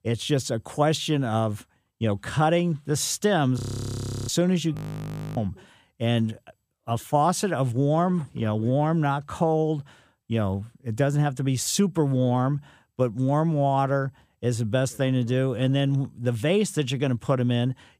it's just a question of you know cutting the stems soon as you home and a faucet of warm you know warm not cold you know it doesn't have to be super warm but warm water is the best thing to do and then the vase that you're going to put them in